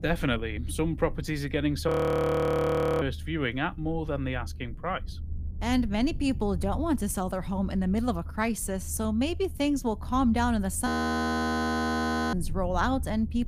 Definitely. Some properties are getting sold first viewing at more than the asking price. And many people don't want to sell their home in the middle of a crisis. So maybe things will calm down in the summer vaccinations roll out and